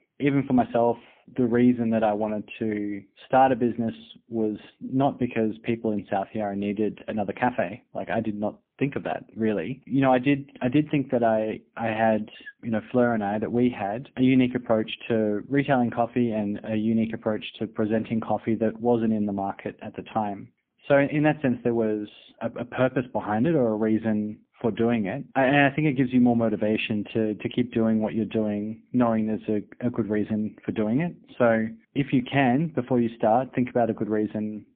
Even for myself, the reason that I wanted to start a business was not because people in South Yarra needed another cafe. like I did not think of that really. you know I did I did think that I I had you know Fleur and I that we had a unique approach to retailing coffee and a unique approach to presenting coffee that wasn't in the market at the time. So, in that sense, there was a purpose behind it or a reason for doing it. And I think it gives you more motivation to, to keep doing what you're doing, knowing there's a, a good reason for doing it. So, if you can, before you start, think about a good reason